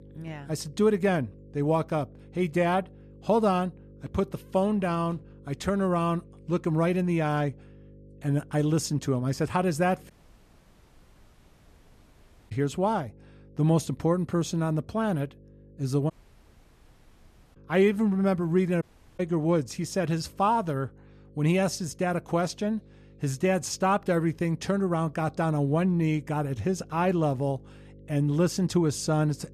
yeah i said do it again they walk up hey dad hold on i put the phone down i turn around look him right in the eye and i listen to him i said how does that feel said here's why the most important person on the planet is the one i even remember reading tiger woods he said his father when he asked his dad a question, his dad stopped everything, turned around, got down on one knee, got at his eye level and listened to his son to